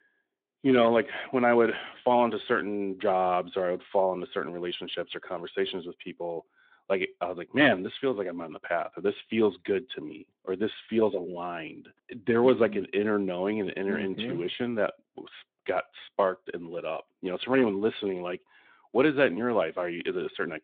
You know, like when I would fall into certain jobs or I would fall into certain relationships or conversations with people, like I was like, man, this feels like I'm on the path or this feels good to me or this feels aligned. There mm-hmm. was like an inner knowing and inner mm-hmm. intuition that was, got sparked and lit up. You know, so for anyone listening, like, what is that in your life? Are you, is it a certain